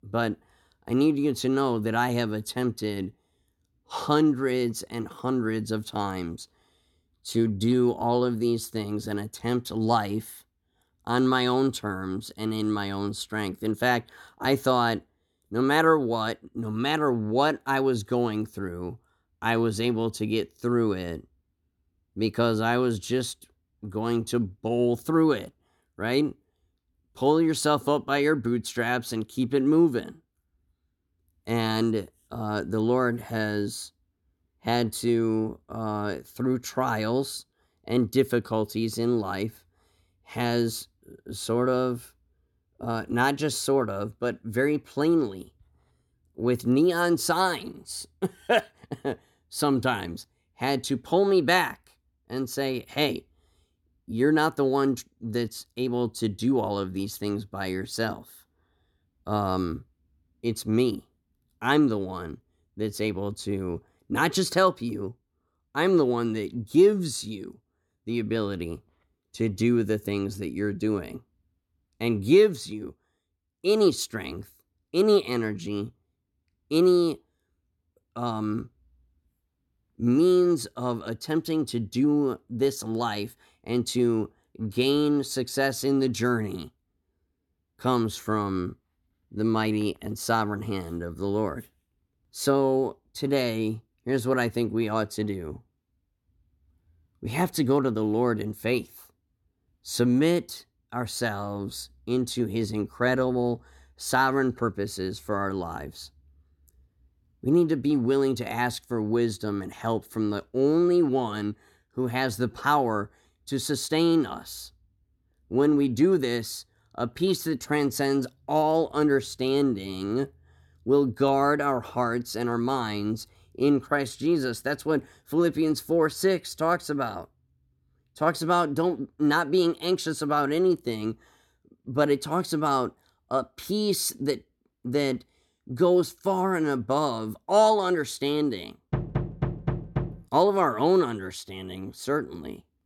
but I need you to know that I have attempted hundreds and hundreds of times to do all of these things and attempt life on my own terms and in my own strength. In fact, I thought no matter what, no matter what I was going through, I was able to get through it because I was just going to bowl through it, right? Pull yourself up by your bootstraps and keep it moving. And uh, the Lord has had to, uh, through trials and difficulties in life, has sort of, uh, not just sort of, but very plainly, with neon signs, sometimes, had to pull me back and say, hey, you're not the one that's able to do all of these things by yourself. Um, it's me. I'm the one that's able to not just help you, I'm the one that gives you the ability to do the things that you're doing and gives you any strength, any energy, any um, means of attempting to do this life. And to gain success in the journey comes from the mighty and sovereign hand of the Lord. So, today, here's what I think we ought to do we have to go to the Lord in faith, submit ourselves into His incredible sovereign purposes for our lives. We need to be willing to ask for wisdom and help from the only one who has the power. To sustain us when we do this, a peace that transcends all understanding will guard our hearts and our minds in Christ Jesus. That's what Philippians 4 6 talks about. It talks about don't not being anxious about anything, but it talks about a peace that that goes far and above all understanding. All of our own understanding, certainly.